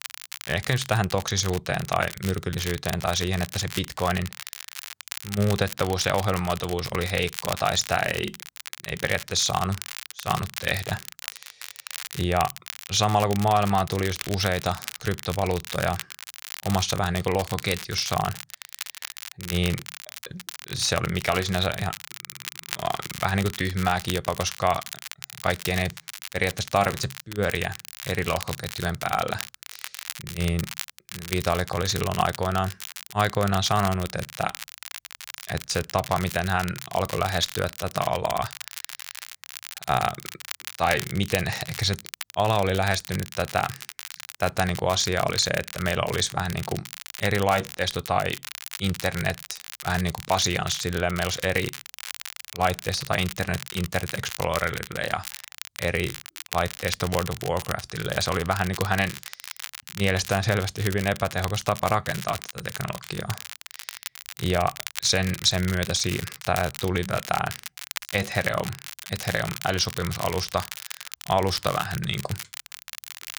ehkä tähän toksisuuteen tai myrkyllisyyteen tai siihen, että se Bitcoinin muutettavuus ja ohjelmoitavuus oli heikkoa tai sitä ei, ei, periaatteessa saanut, saanut tehdä. Ja samalla kun maailmaan tuli just useita kryptovaluuttoja omassa vähän niin kuin lohkoketjussaan, niin se oli, mikä oli sinänsä ihan Vähän niin kuin tyhmääkin jopa, koska kaikkeen ei periaatteessa tarvitse pyöriä eri lohkoketjujen päällä. Niin Vitalik oli silloin aikoinaan, aikoinaan sanonut, että, että se tapa, miten hän alkoi lähestyä tätä alaa, ää, tai miten ehkä se ala oli lähestynyt tätä, tätä niin kuin asiaa, oli se, että meillä olisi vähän niin kuin eri laitteisto tai internet, vähän niin kuin pasianssille, meillä olisi eri laitteisto tai Internet, Internet Explorerille ja eri laitteisto World of Warcraftille. Ja se oli vähän niin kuin hänen mielestään selvästi hyvin epätehokas tapa rakentaa tätä teknologiaa. Ja sen, sen myötä siitä, tuli tämä tuli tää Ethereum, Ethereum älysopimusalusta alusta vähän niin kuin